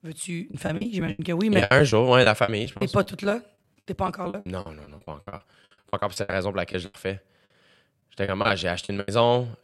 veux-tu une famille j'imagine que oui mais Il y a un jour ouais la famille je pense tu pas toute là tu pas encore là non non non pas encore pas encore parce que c'est la raison pour laquelle je la refais J'étais comme, ah, j'ai acheté une maison.